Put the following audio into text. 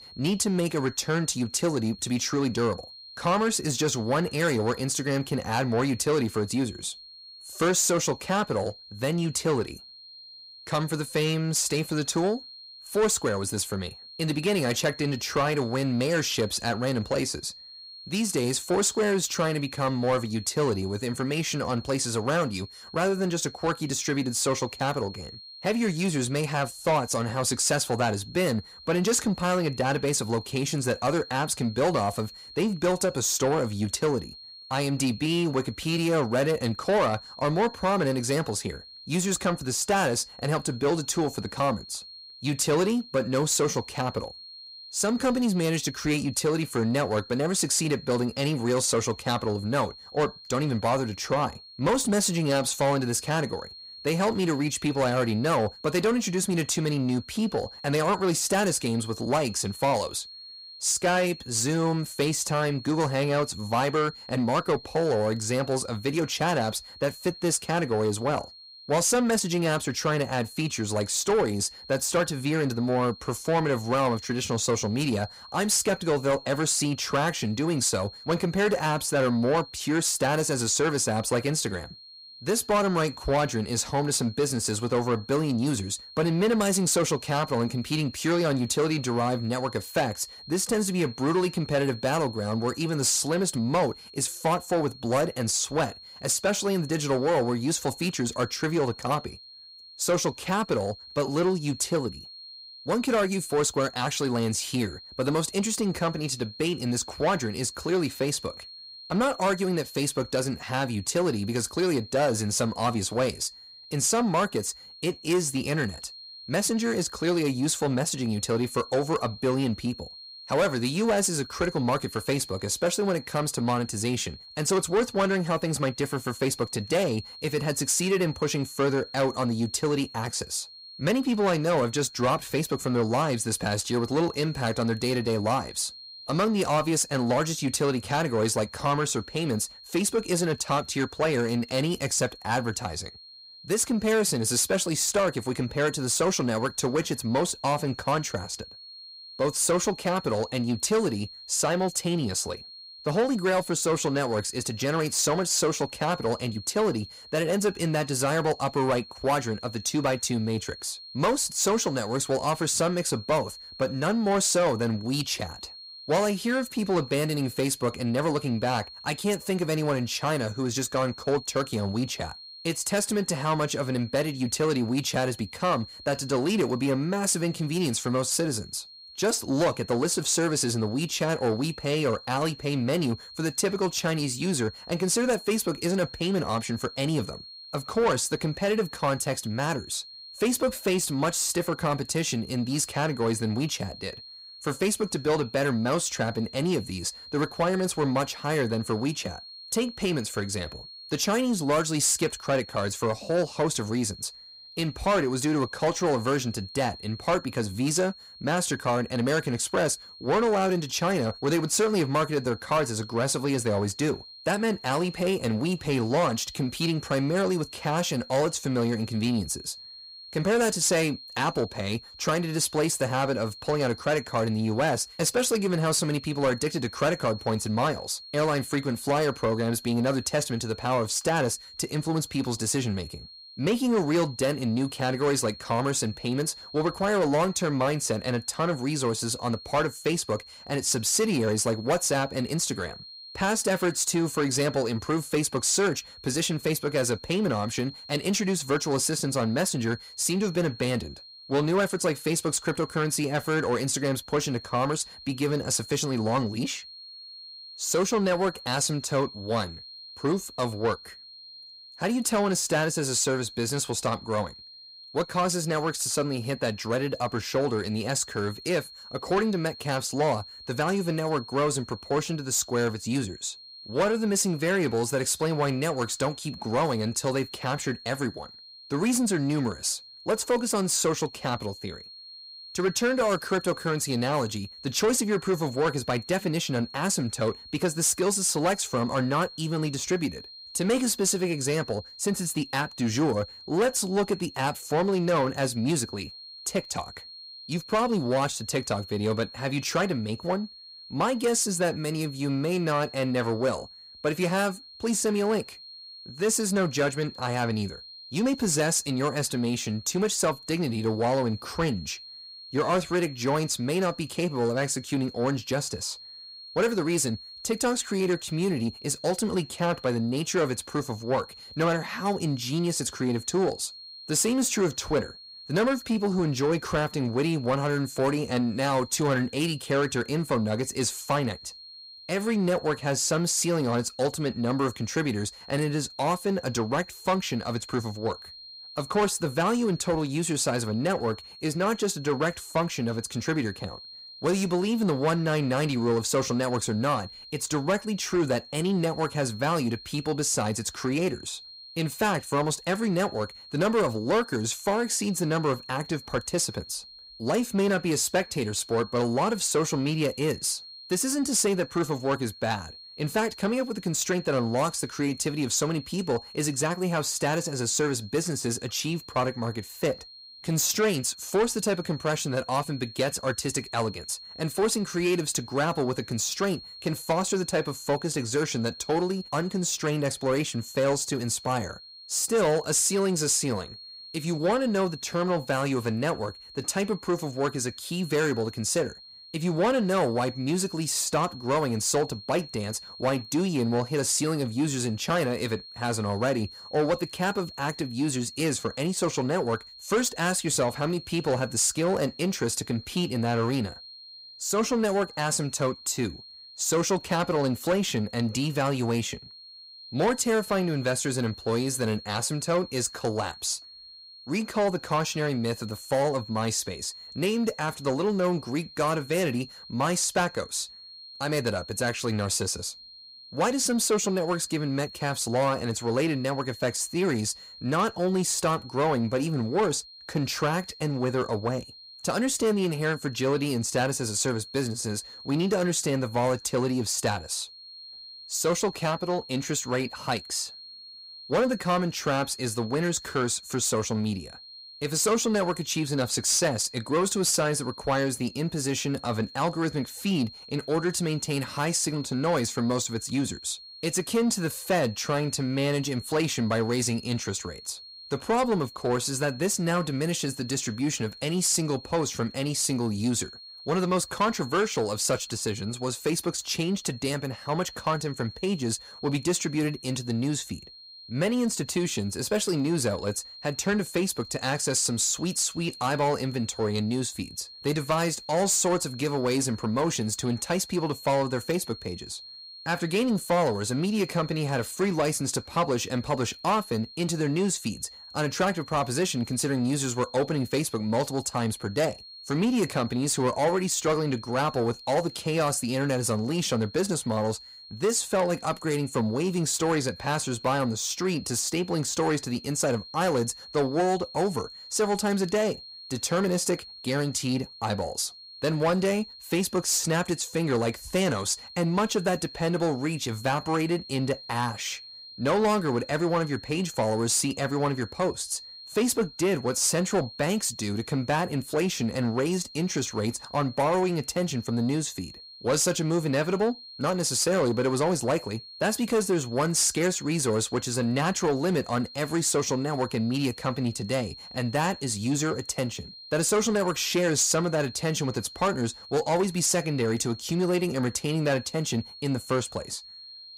need to make a return to utility to be truly durable. Commerce is just one area where Instagram can add more utility for its users. First social capital, then utility. Come for the fame, stay for the tool? Foursquare was this for me. In the beginning, I checked in to try to win mayorships at random places. These days, Foursquare is trying to become more of a utility with information on places around you rather than just a quirky distributed social capital game. Heavier users may have thoughts on how successful that has been, but in just compiling a database of locations that other apps can build off of, they've built up a store of utility. IMDb, Wikipedia, Reddit, and Quora are more prominent examples here. Users come for the status and help to build a tool for the comments. Utility, but no social capital. Some companies manage to create utility for a network, but never succeed at building any real social capital of note, or don't even bother to try. Most messaging apps fall into this category. They help me to reach people I already know, but they don't introduce me to too many new people, and they aren't really status games with likes and follows. Skype, Zoom, FaceTime, Google Hangouts, Viber, and Marco Polo are examples of video chat apps that fit this category as well. While some messaging apps are trying to add features like stories that start to veer into the more performative realm of traditional social media, I'm skeptical they'll ever see traction doing so when compared to apps that are more pure status as a service apps like Instagram. This bottom right quadrant is home to some businesses with over a billion users, but in minimizing social capital and competing purely on utility derived network effects, this tends to be a brutally competitive battleground where even the slimmest moat is fought for with blood and sweat. Especially in the digital world where useful features are trivial to copy. Social capital, but little utility. One could argue Foursquare actually lands here, but the most interesting company to debate in this quadrant is clearly Facebook. I'm not arguing that Facebook doesn't have utility, because clearly it does in some obvious ways. In some markets, it is the internet. Messenger is clearly a useful messaging utility for over a billion people. However, the US is a critical market for Facebook, especially when it comes to monetization. And so it's worth wondering how things might differ for Facebook today if it had succeeded in pushing further out on the utility axis. Many people I know have just dropped Facebook from their lives this past year with little impact on their day to day lives. Among the obvious and largest utility categories like commerce or payments, Facebook isn't a top tier player in any except advertising. This comparison is especially stark if we compare it to the social network to which it's most often contrasted. Both social capital and utility simultaneously. The holy grail for social networks is to generate so much social capital and utility that it ends up in that desirable upper right quadrant of the 2x2 two two matrix. Most social networks will offer some mix of both, but none more so than WeChat. While I hear of people abandoning Facebook and never looking back, I can't think of anyone in China who has just gone cold turkey on WeChat. It's testament to how much of an embedded utility WeChat has become that to delete it would be a massive inconvenience for most citizens. Just look at the list of services in the WeChat or WePay or Alipay menu for the typical Chinese user and consider that Facebook isn't a payment option for any of them. Of course, the competitive context matters. Facebook faced much stiffer competition in these categories than WeChat did. For Facebook to build a better mousetrap in any of these, the requirements were much higher than for WeChat. Take payments, for example. The Chinese largely skipped credit cards for a whole host of reasons. In part, it was due to a cultural aversion to debt, in part because Visa, MasterCard, and American Express weren't allowed into China, where they would certainly have marketed their cards as aggressively as they always do. That meant Alipay and WePay launched, competing primarily with cash and all its familiar inconveniences. Compare that to, say, Apple Pay, trying to displace the habit of pulling out a credit card in the US, especially given how so many people are addicted to credit card points and miles. Airline frequent flyer programs being another testament to the power of status to influence people's decision making. Making a real dent in new categories like commerce and payments will require a long-term mindset and a ton of resources on the part of Facebook and its subsidiaries like WhatsApp and Instagram. Past efforts to, for example, improve Facebook's search, position Facebook as a payment option, and introduce virtual assistants on Messenger seem to have been abandoned. Will new efforts like Facebook's cryptocurrency effort or Instagram's push into commerce be given a sufficiently long leash? Social network asymptote one proof of work. How do you tell when a status as a service business will stop growing? What causes networks to suddenly hit that dreaded upper shoulder in the S curve if, according to Metcalfe's law, the value of a network grows in proportion to the square of its users? What are the missing variables that explain why networks don't keep growing until they've captured everyone? The reasons are numerous. Let's focus on social capital theory. To return to our cryptocurrency analogy, the choice of your proof of work is by definition an asymptote because the skills it selects from are not evenly distributed. To make a specific example, since it's the app du jour, let's look at the app formerly known as Musically, TikTok. You've probably watched a TikTok video, but have you tried to make one? My guess is that many of you may not and never will, but if you have, please send me a link. This is no judgment, I haven't either. You may possess, in your estimation, too much self dignity to wallow in cringe. Your arthritic joints may not be capable of executing orange justice. Whatever the reason, TikTok's creator community is ultimately capped by the nature of its proof of work, no matter how ingenious its creative tools. The same is true of Twitter. The number of people who enjoy crafting witty 140 and now 280 character info nuggets is finite. Every network has some ceiling on its ultimate number of contributors, and it is often a direct function of its proof of work. Of course, the value and total user size of a network is not just a direct function of its contributor count. Whether you believe in the 1990 rule of social networks or not, it's directly true that any network has value to people besides its creators. In fact, for almost every network, the number of lurkers far exceeds the number of active participants. Life may not be a spectator sport, but a lot of social media is. This isn't to say that proof of work is bad. In fact, coming up with a constraint that unlocks the creativity of so many people is exactly how status as a service businesses achieve product market fit. Constraints force the type of compression that often begets artistic elegance, and forcing creatives to grapple with a constraint can foster the type of focused exertion that totally unconstrained exploration fails to inspire. Still, a ceiling's a ceiling. If you want to know the terminal value of a network, the type of proof of work is a key variable to consider if you want to know why musically stopped growing and sold to bite dance why Douyin will hit a ceiling of users in china if it hasn't already or what the cap of active users is for any social network first ask yourself how many people have the skill and interest to compete in that arena social network asymptote 2 social capital inflation and devaluation more terrifying to investors and employees than an asymptote is collapse recall the cautionary myth of the fall of myspace named after the little-known greek god of vanity myspakos i made that up it's actually narcissus why do some social networks given metcalfe's law and its related network effects theories not only stop growing but even worse contract and wither away to understand the inherent fragility and in status as a service businesses we need to understand the volatility of status social capital interest rate hikes one of the common traps is the winner's curse for social media. If a social network achieves enough success, it grows to a size that requires the imposition of an algorithmic feed in order to maintain high signal to noise for most of its users. It's akin to the Fed trying to manage inflation by raising interest rates. The problem, of course, is that this now diminishes the distribution of any single post from any single user. One of the most controversial of such decisions was Facebook's change to dampen how much content from pages will be distributed into the news feed. Many institutions, especially news outlets, had turned to Facebook to access some sweet, sweet eyeball inventory and news feeds. They devised all sorts of giveaways and promotions to entice people to follow their Facebook pages. After gaining followers, a media company had a free license to publish and publish often into their news feeds, an attractive proposition considering users were opening Facebook multiple times per day. For media companies who are already struggling to grapple with all the chaos the internet has unleashed on their business models, this felt like upgrading from waving stories at passersby on the street to stapling stories to the inside of eyelids the world over several times a day deterministic guaranteed eyeballs then one day facebook snapped its finger like thanos and much of that dependable reach evaporated into ash no longer would every one of your page followers see every one of your posts facebook did what central banks do to combat inflation and raised interest rates on borrowing attention from the newsfeed was such a move inevitable? Not necessarily, but it was always likely. That's because there's one scarce resource which is a natural limit on every social network and media company today, and that is user attention. That a social network shares some of that attention with its partners will always be secondary to accumulating and retaining that attention in the first place.